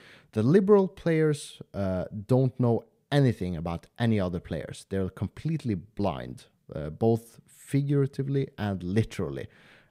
the liberal players uh, don't know anything about any other players they're completely blind uh, both figuratively and literally